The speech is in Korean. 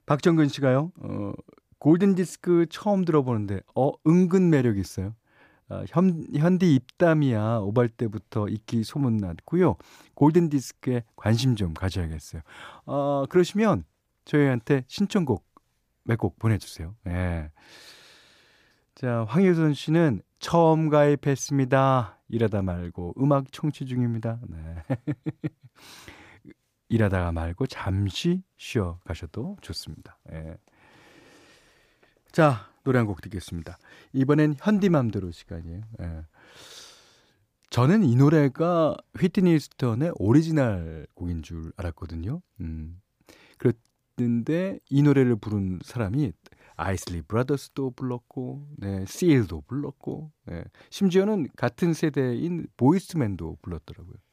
박정근 씨가요. 어, 골든디스크 처음 들어보는데, 어, 은근 매력 이 있어요. 어, 현, 현디 입담이야. 오발 때부터 익기 소문 났고요. 골든디스크에 관심 좀 가져야겠어요. 어, 그러시면 저희한테 신청곡 몇곡 보내주세요. 예. 네. 자, 황유선 씨는 처음 가입했습니다. 일하다 말고 음악 청취 중입니다. 네. 일하다가 말고 잠시 쉬어가셔도 좋습니다. 예. 네. 자 노래 한곡 듣겠습니다. 이번엔 현디맘대로 시간이에요. 예. 저는 이 노래가 휘트니스턴의 오리지널 곡인 줄 알았거든요. 음. 그런데 이 노래를 부른 사람이 아이슬리 브라더스도 불렀고 예. 시일도 불렀고 예. 심지어는 같은 세대인 보이스맨도 불렀더라고요. 예.